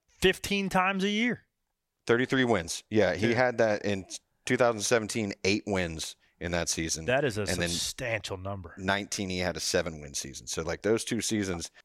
15 times a year 33 wins yeah he yeah. had that in 2017 eight wins in that season. That is a and substantial number. 19, he had a seven win season. So, like those two seasons.